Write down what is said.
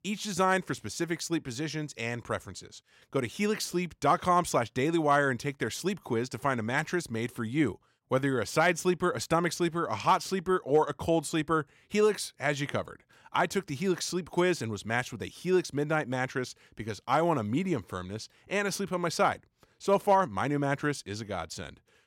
each designed for specific sleep positions and preferences. Go to HelixSleep.com slash dailywire and take their sleep quiz to find a mattress made for you. Whether you're a side sleeper, a stomach sleeper, a hot sleeper, or a cold sleeper, Helix has you covered. I took the Helix Sleep quiz and was matched with a Helix Midnight mattress because I want a medium firmness and a sleep on my side. So far, my new mattress is a godsend.